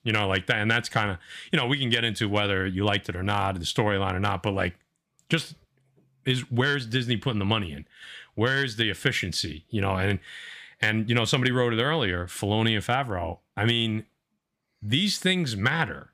You know, like that. And that's kind of, you know, we can get into whether you liked it or not, the storyline or not, but like just is where's Disney putting the money in? Where's the efficiency? You know, and and you know, somebody wrote it earlier, Felonia Favreau. I mean, these things matter.